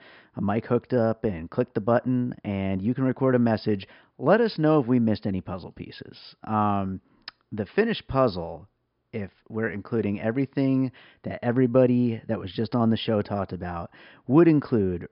a mic hooked up and click the button, and you can record a message. Let us know if we missed any puzzle pieces. Um, the finished puzzle, if we're including everything that everybody that was just on the show talked about, would include